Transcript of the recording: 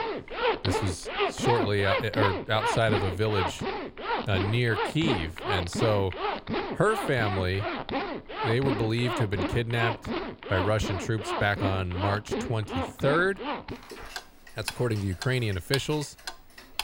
this was shortly out, or outside of a village uh, near kiev and so her family they were believed to have been kidnapped by russian troops back on march 23rd that's according to ukrainian officials